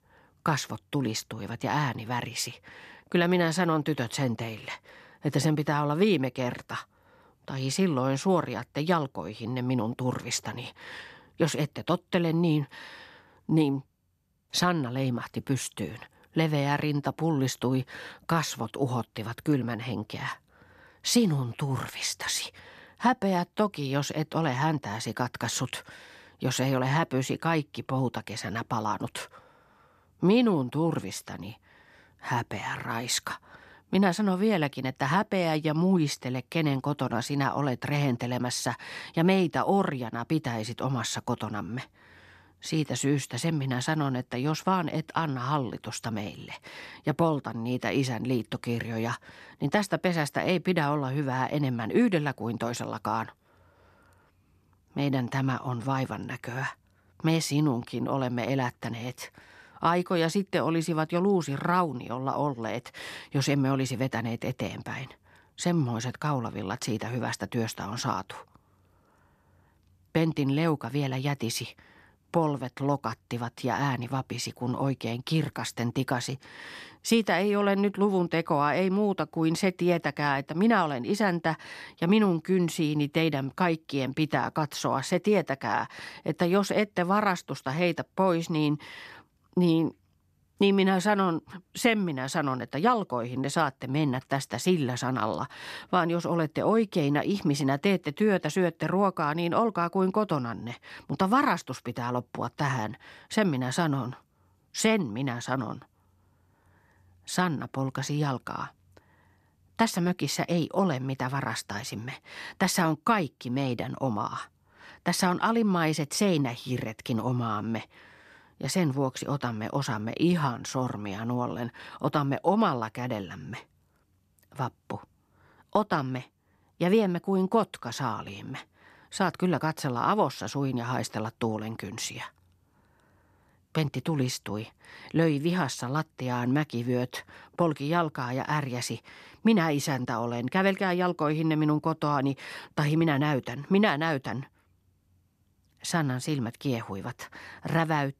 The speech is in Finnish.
Kasvot tulistuivat ja ääni värisi. Kyllä minä sanon tytöt sen teille, että sen pitää olla viime kerta. Tai silloin suoriatte jalkoihinne minun turvistani. Jos ette tottele niin, niin Sanna leimahti pystyyn. Leveä rinta pullistui, kasvot uhottivat kylmän henkeä. Sinun turvistasi. Häpeä toki, jos et ole häntäsi katkassut, jos ei ole häpysi kaikki poutakesänä palanut. Minun turvistani, häpeä raiska. Minä sanon vieläkin, että häpeä ja muistele, kenen kotona sinä olet rehentelemässä ja meitä orjana pitäisit omassa kotonamme. Siitä syystä sen minä sanon, että jos vaan et anna hallitusta meille ja poltan niitä isän liittokirjoja, niin tästä pesästä ei pidä olla hyvää enemmän yhdellä kuin toisellakaan. Meidän tämä on vaivan näköä. Me sinunkin olemme elättäneet. Aikoja sitten olisivat jo luusi rauniolla olleet, jos emme olisi vetäneet eteenpäin. Semmoiset kaulavillat siitä hyvästä työstä on saatu. Pentin leuka vielä jätisi, polvet lokattivat ja ääni vapisi, kun oikein kirkasten tikasi. Siitä ei ole nyt luvun tekoa, ei muuta kuin se tietäkää, että minä olen isäntä ja minun kynsiini teidän kaikkien pitää katsoa. Se tietäkää, että jos ette varastusta heitä pois, niin, niin niin minä sanon, sen minä sanon, että jalkoihin ne saatte mennä tästä sillä sanalla. Vaan jos olette oikeina ihmisinä, teette työtä, syötte ruokaa, niin olkaa kuin kotonanne. Mutta varastus pitää loppua tähän. Sen minä sanon. Sen minä sanon. Sanna polkasi jalkaa. Tässä mökissä ei ole mitä varastaisimme. Tässä on kaikki meidän omaa. Tässä on alimmaiset seinähirretkin omaamme, ja sen vuoksi otamme osamme ihan sormia nuollen, otamme omalla kädellämme. Vappu, otamme ja viemme kuin kotka saaliimme. Saat kyllä katsella avossa suin ja haistella tuulen kynsiä. Pentti tulistui, löi vihassa lattiaan mäkivyöt, polki jalkaa ja ärjäsi. Minä isäntä olen, kävelkää jalkoihinne minun kotoani, tai minä näytän, minä näytän. Sannan silmät kiehuivat,